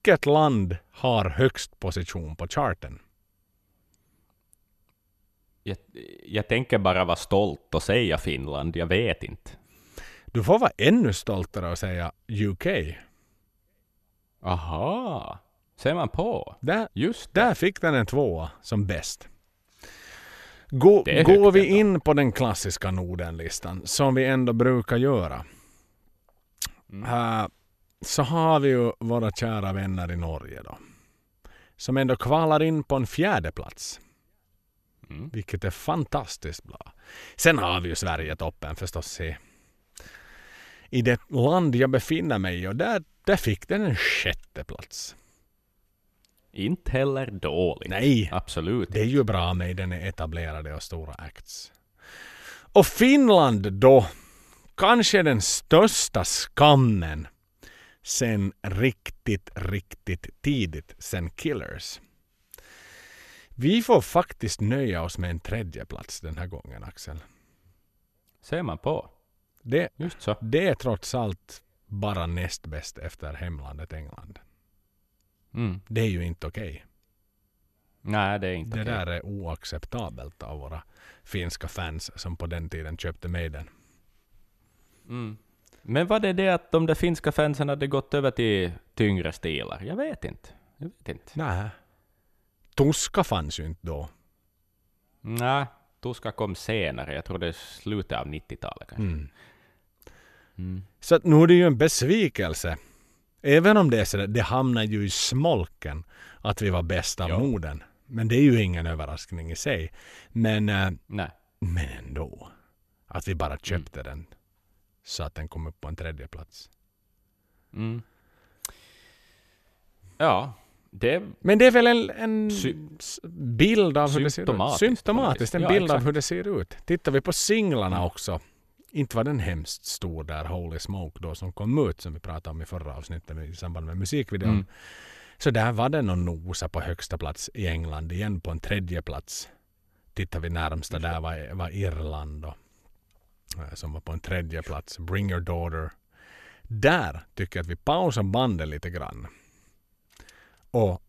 land har högst position på charten? Jag, jag tänker bara vara stolt och säga Finland. Jag vet inte. Du får vara ännu stoltare och säga UK. Aha, ser man på. Där, Just där fick den en två som bäst. Gå, går högt, vi in på den klassiska Nordenlistan som vi ändå brukar göra. Mm. Uh, så har vi ju våra kära vänner i Norge då. Som ändå kvalar in på en fjärde plats. Mm. Vilket är fantastiskt bra. Sen har vi ju Sverige toppen förstås. I det land jag befinner mig i, och där, där fick den en sjätte plats. Inte heller dålig. Nej. Absolut Det är ju bra med den är etablerade och stora Acts. Och Finland då. Kanske den största skammen sen riktigt, riktigt tidigt sen Killers. Vi får faktiskt nöja oss med en tredje plats den här gången, Axel. Ser man på. Det, Just så. Det är trots allt bara näst bäst efter hemlandet England. Mm. Det är ju inte okej. Okay. Nej, det är inte okej. Det okay. där är oacceptabelt av våra finska fans som på den tiden köpte med den. Mm. Men var det det att de där finska fansen hade gått över till tyngre stilar? Jag vet inte. Jag vet inte. Nä. Tuska fanns ju inte då. Nej, tuska kom senare. Jag tror det slutade av 90-talet. Kanske. Mm. Mm. Så att nu är det ju en besvikelse. Även om det, det, det hamnar ju i smolken att vi var bästa av Men det är ju ingen överraskning i sig. Men, men ändå. Att vi bara köpte mm. den så att den kom upp på en tredje plats. Mm. Ja. Det Men det är väl en... Symptomatiskt. En ja, bild exakt. av hur det ser ut. Tittar vi på singlarna mm. också. Inte var den hemskt stor där Holy Smoke då som kom ut som vi pratade om i förra avsnittet i samband med musikvideon. Mm. Så där var det någon nosa på högsta plats i England igen på en tredje plats Tittar vi närmsta mm. där var, var Irland då, som var på en tredje plats Bring Your Daughter. Där tycker jag att vi pausar banden lite grann och